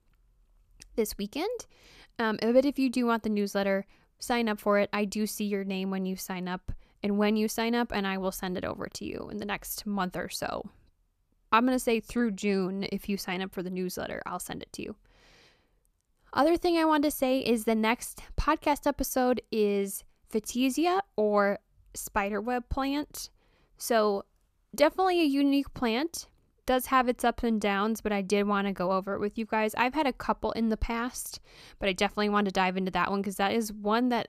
This weekend, um, but if you do want the newsletter, sign up for it. I do see your name when you sign up, and when you sign up, and I will send it over to you in the next month or so. I'm gonna say through June. If you sign up for the newsletter, I'll send it to you. Other thing I want to say is the next podcast episode is Fetusia or Spiderweb Plant, so definitely a unique plant. Does have its ups and downs, but I did want to go over it with you guys. I've had a couple in the past, but I definitely want to dive into that one because that is one that